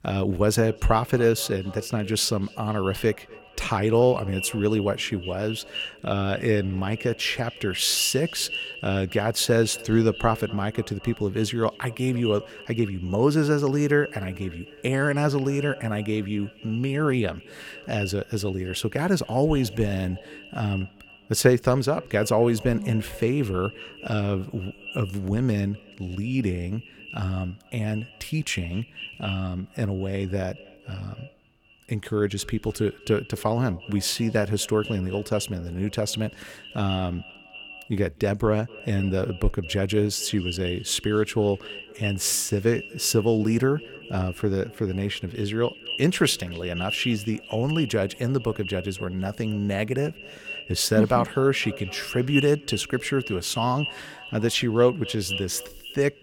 uh, was a prophetess, and that's not just some honorific title. I mean, it's really what she was. Uh, in Micah chapter six, uh, God says through the prophet Micah to the people of Israel, "I gave you a, I gave you Moses as a leader, and I gave you Aaron as a leader, and I gave you Miriam as a, as a leader." So God has always been, um, let's say, thumbs up. God's always been in favor of of women. Leading um, and teaching um, in a way that um, encourages people to, to to follow him. We see that historically in the Old Testament, and the New Testament. Um, you got Deborah in the Book of Judges. She was a spiritual and civic civil leader uh, for the for the nation of Israel. Interestingly enough, she's the only judge in the Book of Judges where nothing negative is said mm-hmm. about her. She contributed to Scripture through a song uh, that she wrote, which is this. Thick